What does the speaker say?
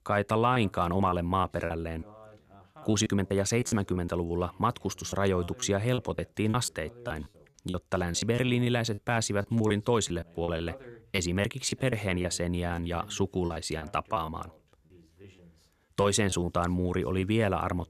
lainkaan omalle maaperälleen. 60- ja 70-luvulla matkustusrajoituksia helpotettiin asteittain jotta länsiberliiniläiset pääsivät muurin toiselle puolelle, esimerkiksi perheenjäseniään ja sukulaisiaan tapaamaan. Toiseen suuntaan muuri oli vielä